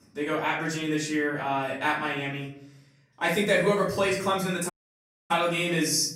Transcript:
they go at virginia this year uh, at miami i think that whoever plays clemson in the title game is